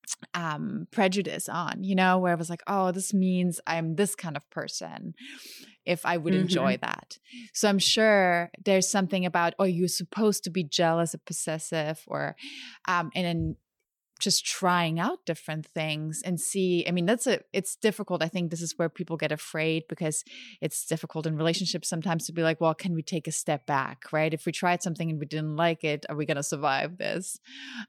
um, prejudice on you know where i was like oh this means i'm this kind of person if i would mm-hmm. enjoy that so i'm sure there's something about oh you're supposed to be jealous or possessive or um, and in an just trying out different things and see i mean that's a it's difficult i think this is where people get afraid because it's difficult in relationships sometimes to be like well can we take a step back right if we tried something and we didn't like it are we gonna survive this